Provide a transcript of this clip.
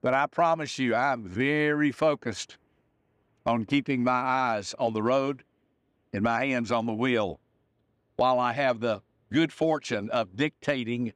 But I promise you, I'm very focused on keeping my eyes on the road and my hands on the wheel while I have the good fortune of dictating